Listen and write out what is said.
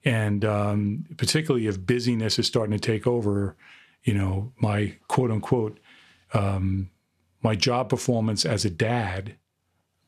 and um, particularly if busyness is starting to take over you know my quote unquote um, my job performance as a dad